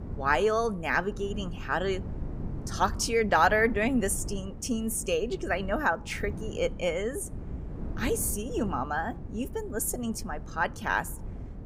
while navigating how to talk to your daughter during this teen teen stage, because I know how tricky it is. I see you, mama. You've been listening to my podcast,